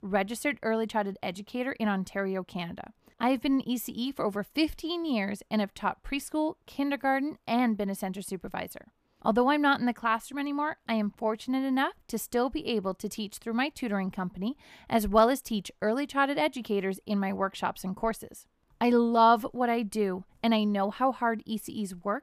registered early childhood educator in Ontario, Canada. I have been an ECE for over 15 years and have taught preschool, kindergarten, and been a center supervisor. Although I'm not in the classroom anymore, I am fortunate enough to still be able to teach through my tutoring company as well as teach early childhood educators in my workshops and courses. I love what I do and I know how hard ECEs